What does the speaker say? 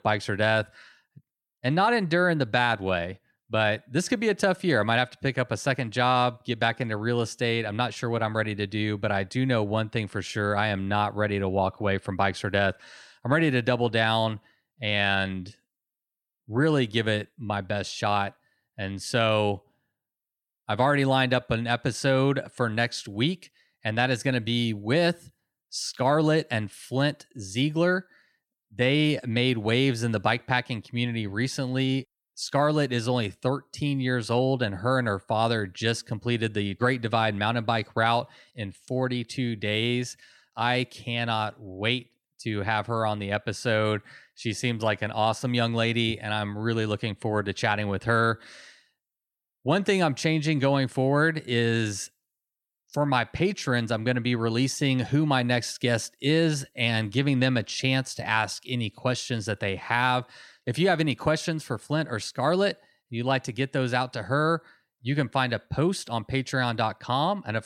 Bikes or Death and not endure in the bad way. But this could be a tough year. I might have to pick up a second job, get back into real estate. I'm not sure what I'm ready to do, but I do know one thing for sure I am not ready to walk away from Bikes or Death. I'm ready to double down and really give it my best shot. And so, I've already lined up an episode for next week, and that is going to be with Scarlett and Flint Ziegler. They made waves in the bikepacking community recently. Scarlett is only 13 years old, and her and her father just completed the Great Divide mountain bike route in 42 days. I cannot wait to have her on the episode. She seems like an awesome young lady, and I'm really looking forward to chatting with her. One thing I'm changing going forward is for my patrons, I'm going to be releasing who my next guest is and giving them a chance to ask any questions that they have. If you have any questions for Flint or Scarlett, you'd like to get those out to her, you can find a post on patreon.com. And